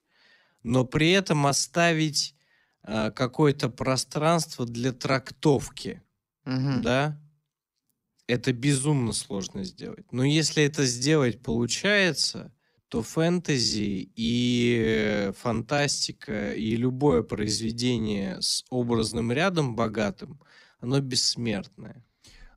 но при этом оставить э, какое-то пространство для трактовки, да? Это безумно сложно сделать. Но если это сделать получается, то фэнтези, и фантастика и любое произведение с образным рядом богатым оно бессмертное.